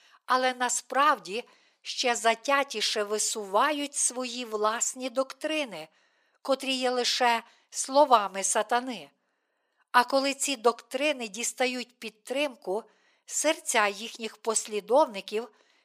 Але насправді ще затятіше висувають свої власні доктрини, котрі є лише словами сатани. А коли ці доктрини дістають підтримку, серця їхніх послідовників